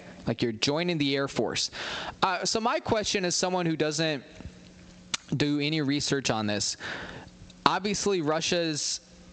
like you're joining the air force. Uh, so my question is, someone who doesn't do any research on this, obviously Russia's